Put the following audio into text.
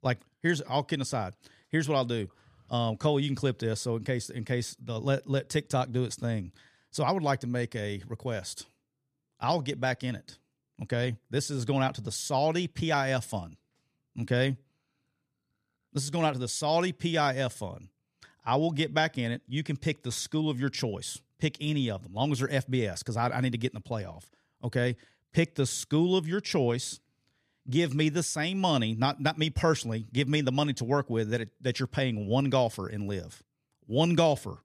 Like here's all kidding aside. Here's what I'll do. Um, Cole, you can clip this. So in case in case the, let let TikTok do its thing. So I would like to make a request. I'll get back in it. Okay. This is going out to the Saudi PIF fund. Okay. This is going out to the Saudi PIF fund. I will get back in it. You can pick the school of your choice. Pick any of them, as long as they're FBS, because I, I need to get in the playoff. Okay. Pick the school of your choice. Give me the same money, not, not me personally. Give me the money to work with that it, that you're paying one golfer and live, one golfer